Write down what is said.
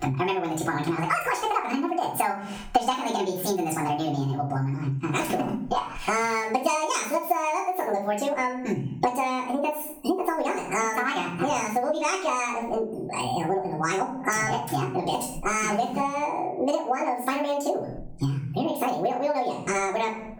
and I remember when the 2.1 came out, I was like, oh, it's cool, I should pick that up, and then I never did. So there's definitely going to be scenes in this one that are new to me, and it will blow my mind. Uh, that's cool. yeah. Um. But uh, yeah. So that's uh that that's something to look forward to. Um. Hmm. But uh, I think that's I think that's all we got. I think um, that's all I got. That yeah. Was. So we'll be back uh in, in a little in a while um in a bit, yeah in a bit uh with uh minute one of spider-man 2 yeah very exciting we don't we don't know yet uh we're not